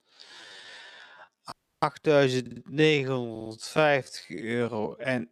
8.950 euro en